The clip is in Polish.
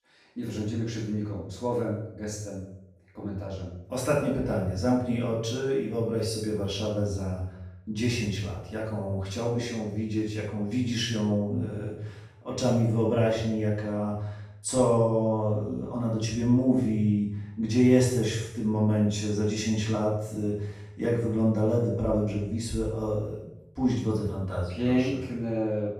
nie wyrządzimy krzywdy nikomu. Słowem, gestem, komentarzem. Ostatnie pytanie. Zamknij oczy i wyobraź sobie Warszawę za 10 lat. Jaką chciałbyś ją widzieć, jaką widzisz ją yy, oczami wyobraźni, jaka. Co ona do ciebie mówi? Gdzie jesteś w tym momencie za 10 lat? Jak wygląda lewy, prawy brzeg Wisły? Pójść wodze fantazji, Piękne